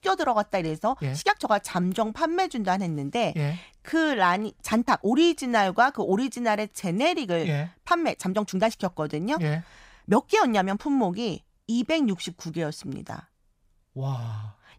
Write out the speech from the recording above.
들어갔다 이래서 예. 식약처가 잠정 판매 준단했는데그라 예. 잔탁 오리지날과 그 오리지날의 제네릭을 예. 판매 잠정 중단시켰거든요. 예. 몇 개였냐면 품목이 269개였습니다. 와,